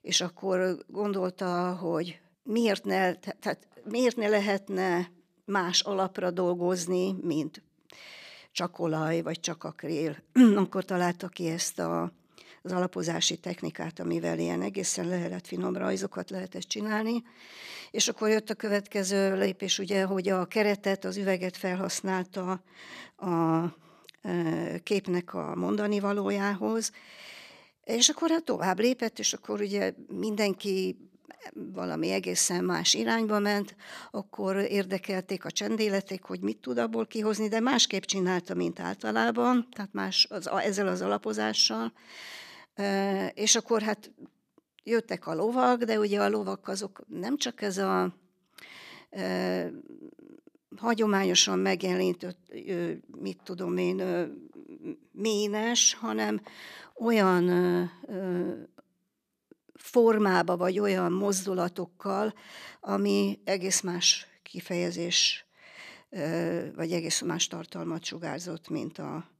és akkor gondolta, hogy miért ne, tehát miért ne lehetne más alapra dolgozni, mint csak olaj, vagy csak akrél. akkor találtak ki ezt a, az alapozási technikát, amivel ilyen egészen lehet hát finom rajzokat lehetett csinálni. És akkor jött a következő lépés, ugye, hogy a keretet, az üveget felhasználta a, a képnek a mondani valójához. És akkor a hát tovább lépett, és akkor ugye mindenki valami egészen más irányba ment, akkor érdekelték a csendéletek, hogy mit tud abból kihozni, de másképp csinálta, mint általában, tehát más az, ezzel az alapozással. Éh, és akkor hát jöttek a lovak, de ugye a lovak azok nem csak ez a éh, hagyományosan megjelentőt, mit tudom én, éh, ménes, hanem olyan éh, formába vagy olyan mozdulatokkal, ami egész más kifejezés vagy egész más tartalmat sugárzott, mint a,